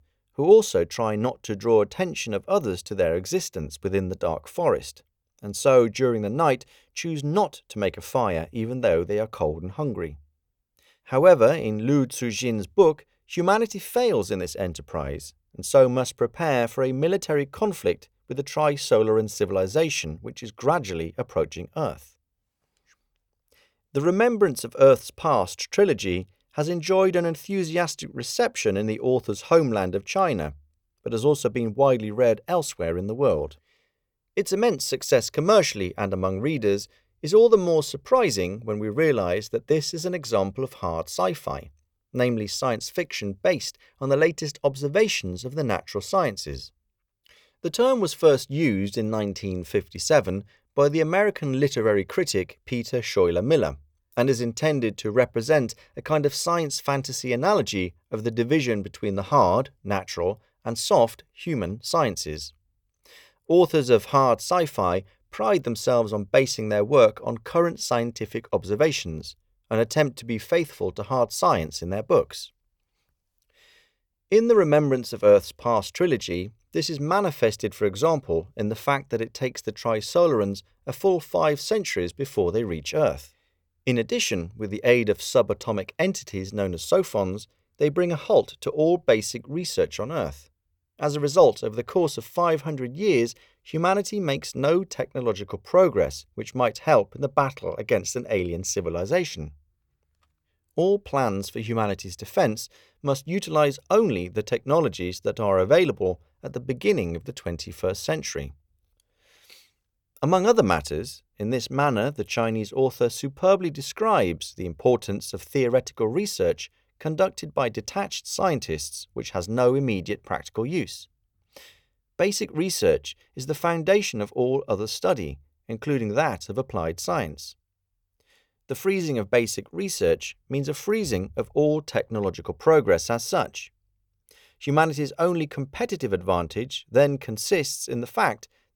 who also try not to draw attention of others to their existence within the dark forest, and so, during the night, choose not to make a fire, even though they are cold and hungry. However, in Liu Tzu book, humanity fails in this enterprise, and so must prepare for a military conflict with a solar and civilization which is gradually approaching earth. The remembrance of earth's past trilogy has enjoyed an enthusiastic reception in the author's homeland of China but has also been widely read elsewhere in the world. Its immense success commercially and among readers is all the more surprising when we realize that this is an example of hard sci-fi namely science fiction based on the latest observations of the natural sciences the term was first used in nineteen fifty seven by the american literary critic peter schuyler miller and is intended to represent a kind of science fantasy analogy of the division between the hard natural and soft human sciences. authors of hard sci fi pride themselves on basing their work on current scientific observations an attempt to be faithful to hard science in their books in the remembrance of earth's past trilogy. This is manifested, for example, in the fact that it takes the trisolarons a full five centuries before they reach Earth. In addition, with the aid of subatomic entities known as Sophons, they bring a halt to all basic research on Earth. As a result, over the course of 500 years, humanity makes no technological progress which might help in the battle against an alien civilization. All plans for humanity's defence must utilise only the technologies that are available at the beginning of the 21st century. Among other matters, in this manner, the Chinese author superbly describes the importance of theoretical research conducted by detached scientists which has no immediate practical use. Basic research is the foundation of all other study, including that of applied science. The freezing of basic research means a freezing of all technological progress as such. Humanity's only competitive advantage then consists in the fact